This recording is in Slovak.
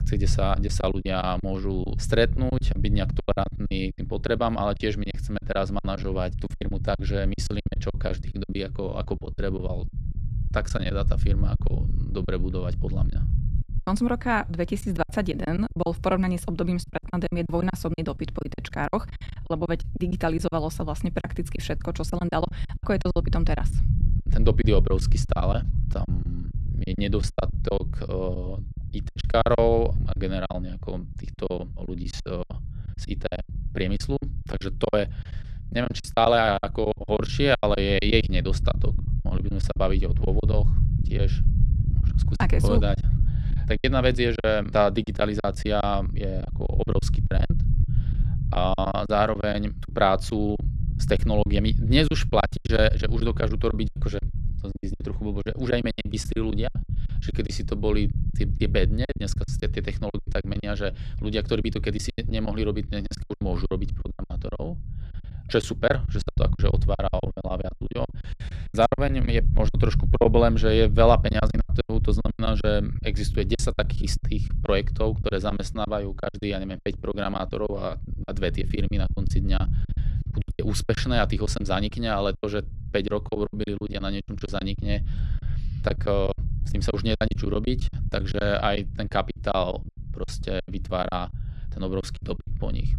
kde sa, sa, ľudia môžu stretnúť a byť nejak tolerantní k tým potrebám, ale tiež my nechceme teraz manažovať tú firmu tak, že myslíme, čo každý, kto by ako, ako potreboval. Tak sa nedá tá firma ako dobre budovať, podľa mňa. Koncom roka 2021 bol v porovnaní s obdobím s predmadem je dvojnásobný dopyt po ITčkároch, lebo veď digitalizovalo sa vlastne prakticky všetko, čo sa len dalo. Ako je to s dopytom teraz? Ten dopyt je obrovský stále. Tam je nedostatok IT a generálne ako týchto ľudí z IT priemyslu. Takže to je, neviem či stále ako horšie, ale je ich nedostatok. Mohli by sme sa baviť o dôvodoch tiež. Môžem skúsiť Aké sú? povedať. Tak jedna vec je, že tá digitalizácia je ako obrovský trend a zároveň tú prácu s technológiami. Dnes už platí, že, že už dokážu to robiť akože, to by trochu bol, že už aj menej bystri ľudia, že kedysi to boli tie, tie bedne, dneska sa tie, tie technológie tak menia, že ľudia, ktorí by to kedysi ne, nemohli robiť, dneska už môžu robiť programátorov. Čo je super, že sa to akože otvára oveľa viac ľuďom. Zároveň je možno trošku problém, že je veľa peňazí na trhu, to znamená, že existuje takých istých projektov, ktoré zamestnávajú každý, ja neviem, 5 programátorov a, a dve tie firmy na konci dňa budú tie úspešné a tých 8 zanikne, ale to, že 5 rokov robili ľudia na niečom, čo zanikne, tak s tým sa už nedá nič urobiť, takže aj ten kapitál proste vytvára ten obrovský dopyt po nich.